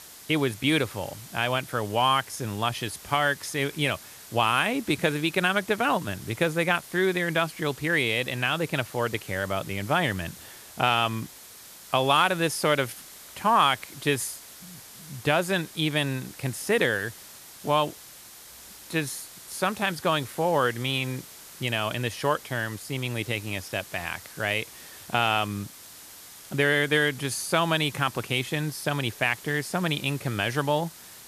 it was beautiful. I went for walks in luscious parks. It, you know, why? Because of economic development, because they got through their industrial period and now they can afford to care about the environment. Um, a lot of this sort of talk just doesn't even consider, well, does sometimes going forward mean, you know, in the short term, seemingly taking a step back, right? Um, there, there are just so many complications, so many factors, so many incommensurable